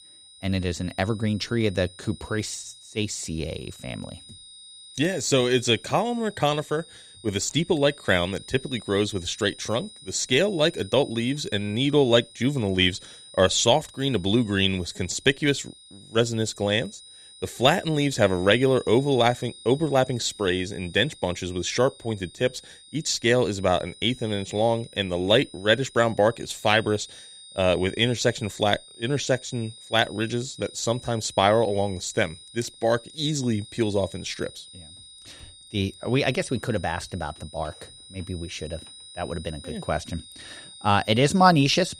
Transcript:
and it is an evergreen tree of the Cupressaceae family. Yeah, so it's a columnar conifer with a steeple-like crown that typically grows with a straight trunk. The scale-like adult leaves and needle-like juvenile leaves are a soft green to blue-green with conspicuous resinous glands the flattened leaves have irregular overlapping, overlapping sprays and dense bunches with sharp pointed tips each scale is about an eighth of an inch long and the light reddish brown bark is fibrous uh, with intersection flat, intersection flat ridges that sometimes spiral along the stem this bark easily peels off in strips. Yeah. the we i guess we could have asked about the bark maybe we should have that would have been a good yeah. question uh, it is monoecious